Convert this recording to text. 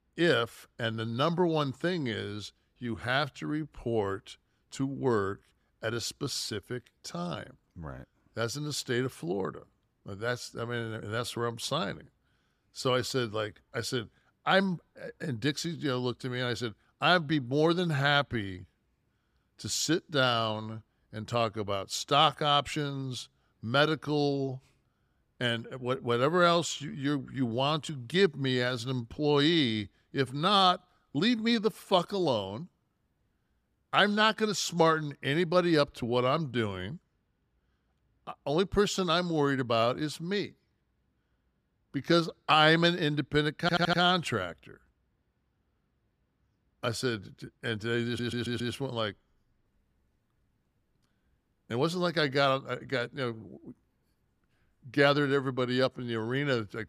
if and the number one thing is you have to report to work at a specific time. Right. That's in the state of Florida. That's I mean, and that's where I'm signing. So I said, like, I said, I'm, and Dixie, you know, looked at me and I said, I'd be more than happy. To sit down and talk about stock options, medical, and whatever else you, you, you want to give me as an employee. If not, leave me the fuck alone. I'm not going to smarten anybody up to what I'm doing. Only person I'm worried about is me because I'm an independent contractor. I said, and they just went like, it wasn't like I got, I got, you know, gathered everybody up in the arena.